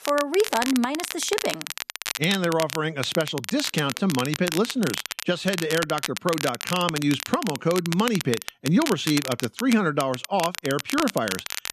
for a refund minus the shipping. And they're offering a special discount to Money Pit listeners. Just head to airdoctorpro.com and use promo code MONEYPIT, and you'll receive up to $300 off air purifiers.